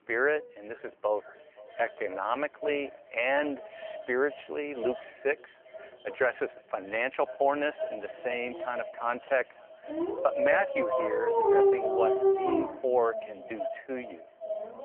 And this is both economically and spiritually. Luke 6 addresses financial poorness in the same kind of context. But Matthew here is addressing what being poor can do to you,